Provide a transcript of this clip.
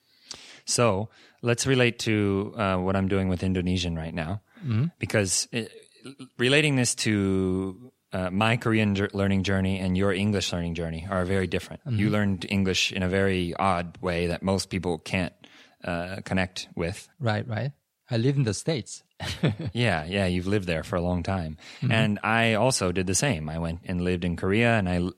So let's relate to uh, what I'm doing with Indonesian right now. Mm-hmm. Because uh, relating this to uh, my Korean learning journey and your English learning journey are very different. Mm-hmm. You learned English in a very odd way that most people can't uh, connect with. Right, right. I live in the States. yeah yeah you've lived there for a long time mm-hmm. and i also did the same i went and lived in korea and i,